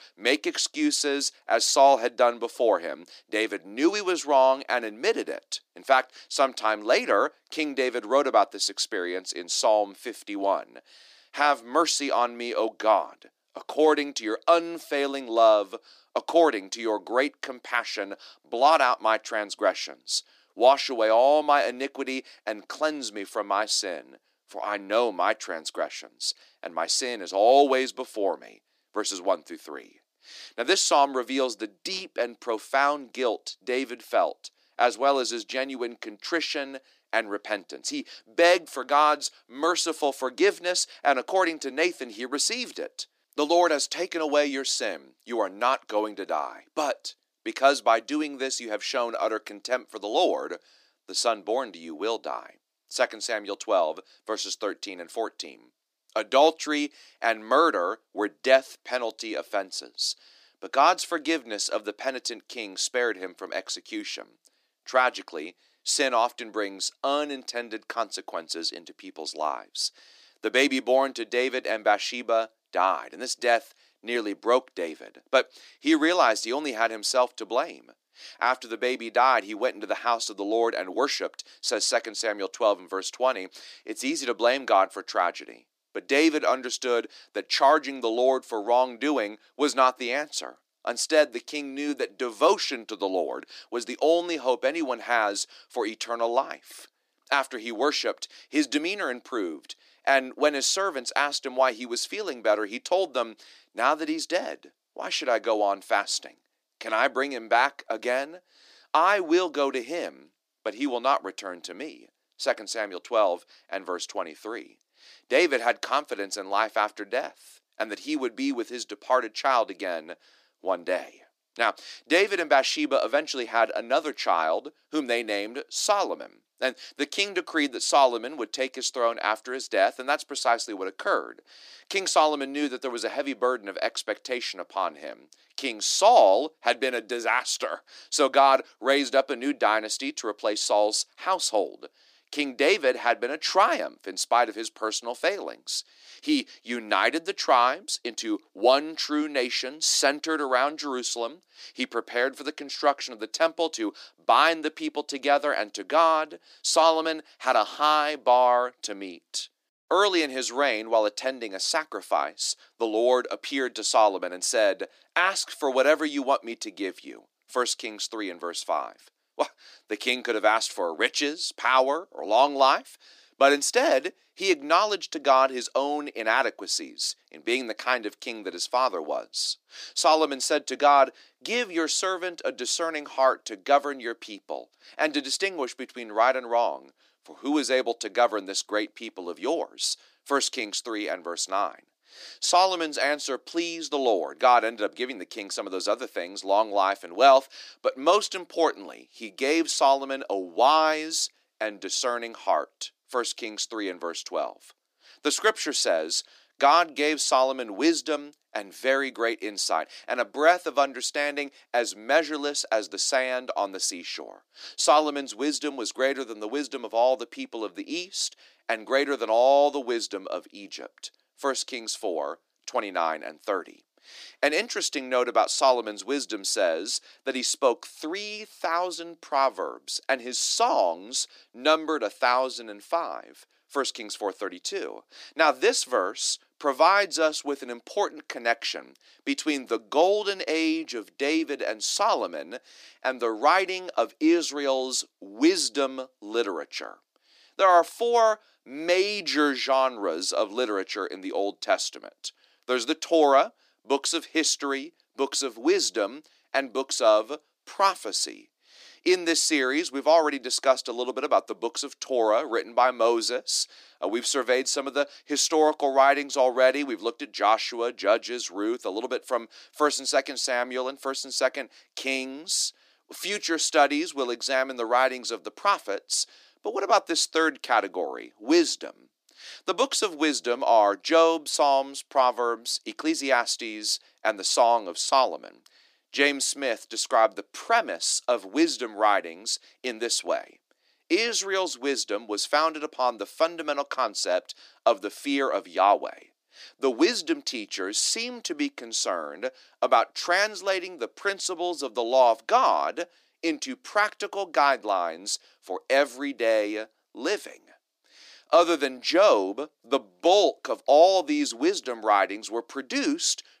make excuses as Saul had done before him. David knew he was wrong and admitted it. In fact, sometime later, King David wrote about this experience in Psalm 51. Have mercy on me, O God. According to your unfailing love, according to your great compassion, blot out my transgressions, wash away all my iniquity, and cleanse me from my sin. For I know my transgressions, and my sin is always before me. Verses 1 through 3. Now, this psalm reveals the deep and profound guilt David felt, as well as his genuine contrition and repentance. He begged for God's merciful forgiveness, and according to Nathan, he received it. The Lord has taken away your sin. You are not going to die. But because by doing this you have shown utter contempt for the Lord, the son born to you will die. 2 Samuel 12, verses 13 and 14. Adultery and murder were death penalty offenses, but God's forgiveness of the penitent king spared him from execution. Tragically, sin often brings unintended consequences into people's lives. The baby born to David and Bathsheba died, and this death nearly broke David, but he realized he only had himself to blame after the baby died he went into the house of the lord and worshipped says second samuel twelve and verse twenty it's easy to blame god for tragedy but david understood that charging the lord for wrongdoing was not the answer instead the king knew that devotion to the lord was the only hope anyone has for eternal life. after he worshipped his demeanor improved and when his servants asked him why he was feeling better he told them now that he's dead why should i go on fasting. Can I bring him back again? I will go to him, but he will not return to me. 2nd Samuel 12 and verse 23. David had confidence in life after death and that he would be with his departed child again one day. Now, David and Bathsheba eventually had another child whom they named Solomon. And the king decreed that Solomon would take his throne after his death, and that's precisely what occurred. King Solomon knew that there was a heavy burden of expectation upon him. King Saul had been a disaster, so God raised up a new dynasty to replace Saul's household. King David had been a triumph in spite of his personal failings. He united the tribes into one true nation centered around Jerusalem. He prepared for the construction of the temple to bind the people together and to God. Solomon had a high bar to meet. Early in his reign, while attending a sacrifice, the Lord appeared to Solomon and said, Ask for whatever you want me to give you. 1 Kings 3 and verse 5. The king could have asked for riches, power, or long life, but instead, he acknowledged to God his own inadequacies in being the kind of king that his father was. Solomon said to God, give your servant a discerning heart to govern your people and to distinguish between right and wrong, for who is able to govern this great people of yours? 1 Kings 3 and verse 9. Solomon's answer pleased the Lord. God ended up giving the king some of those other things, long life and wealth, but most importantly, he gave Solomon a wise and discerning heart. 1 Kings three and verse twelve. The scripture says, God gave Solomon wisdom and very great insight, and a breath of understanding as measureless as the sand on the seashore. Solomon's wisdom was greater than the wisdom of all the people of the East, and greater than all the wisdom of Egypt. 1 Kings 4, 29 and 30. An interesting note about Solomon's wisdom says that he spoke 3,000 proverbs and his songs numbered 1,005, 1 Kings 4, 32. Now, this verse provides us with an important connection between the golden age of David and Solomon and the writing of Israel's wisdom literature there are four major genres of literature in the old testament there's the torah books of history books of wisdom and books of prophecy in this series we've already discussed a little bit about the books of torah written by moses uh, we've surveyed some of the historical writings already we've looked at joshua judges ruth a little bit from first and second samuel and first and second kings future studies will examine the writings of the prophets but what about this third category, wisdom? The books of wisdom are Job, Psalms, Proverbs, Ecclesiastes, and the Song of Solomon. James Smith described the premise of wisdom writings in this way: Israel's wisdom was founded upon the fundamental concept of the fear of Yahweh. The wisdom teachers seemed to be concerned about translating the principles of the law of God into practical guidelines for everyday living. Other than Job, the bulk of all these wisdom writings were produced